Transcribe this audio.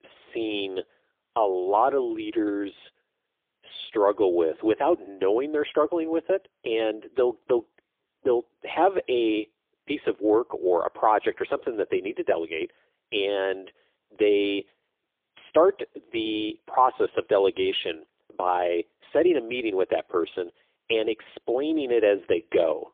seen a lot of leaders struggle with without knowing they're struggling with it and they'll they'll they'll have a piece of work or a project or something that they need to delegate and they start the process of delegation by setting a meeting with that person and explaining it as they go